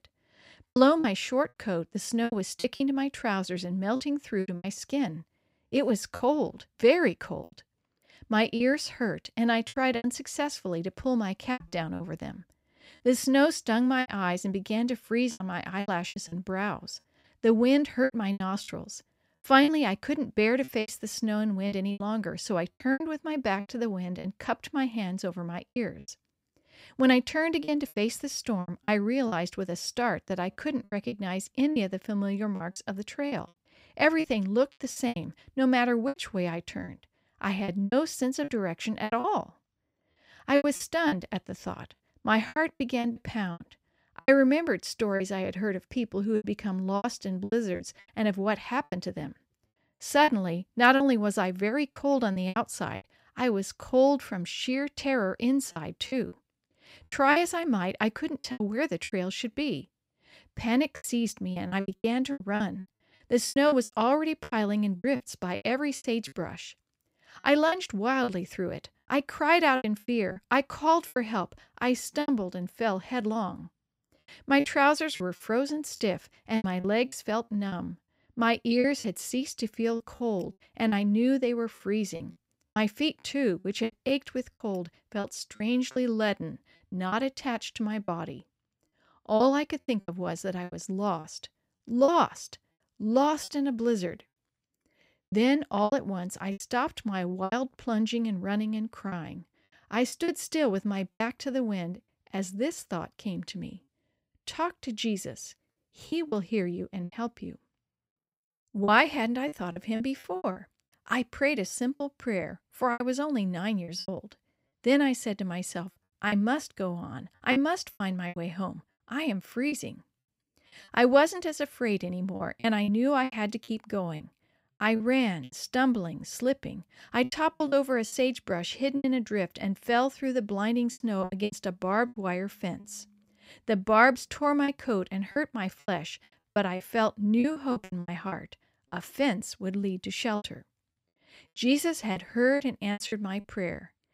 Below my short coat the snow was sticking to my trousers and melting through to my skin. It was cold, very cold. My ears hurt and I tried unsuccessfully to pull my cap down over them. The snow stung my eyes and began to freeze on my eyelashes and brows. The wind hurt my nostrils. Finally, I couldn't bear to face the snow and wind any longer, so I turned with my back to the wind and cupped my hands over my ears. When I turned again to face the storm, I realized with a start that I couldn't recognize any of the familiar marks of the trail. Everything looked the same, no matter which way I turned. I had no sense of direction at all. I was stunned at the thought. My heart began to pound. I remembered stories I had heard of people who had become lost in blizzards and of what happened to them. Suddenly, not only was I very cold on the outside, I was cold from sheer terror inside, too. Try as I might, I couldn't tell where the trail should be. Panic seized me and I began to run. The snow was already piling in drifts by every sagebrush. I lunged wildly through it. I cried out in fear. I called for help. I stumbled and fell headlong. My trousers were frozen stiff and my legs felt numb. My ears had ceased to feel cold and I knew they were freezing. My feet too, which had ached with cold, felt strangely leaden, not attached to my body. All I could think of was that I was lost, lost, lost in a blizzard. Then all at once I stopped my wild plunging and running and crying. I stood still with my back to the wind as this thought came to me. Talk to Jesus. He will hear you and help you. Why hadn't I thought of Him before? I prayed a simple prayer, for I was only nine years old. Then I said to myself, I must go on. I must find my way home. I am freezing. I wasn't as afraid anymore, and I knew I had to keep going. I ran, stumbling, slipping. I toppled over a sagebrush hidden in a drift and fell through the blinding snow against a barbed wire fence. The barbs tore my coat and hurt my flesh, but I felt new hope in my heart. A fence would lead to shelter. Jesus had heard and answered my prayer.